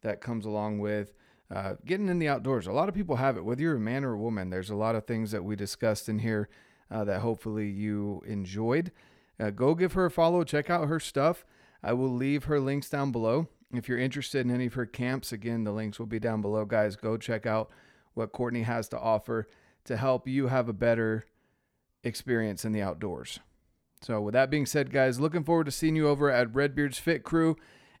that comes along with. Uh, getting in the outdoors. A lot of people have it, whether you're a man or a woman. There's a lot of things that we discussed in here uh, that hopefully you enjoyed. Uh, go give her a follow. Check out her stuff. I will leave her links down below. If you're interested in any of her camps, again, the links will be down below, guys. Go check out what Courtney has to offer to help you have a better experience in the outdoors. So, with that being said, guys, looking forward to seeing you over at Redbeard's Fit Crew.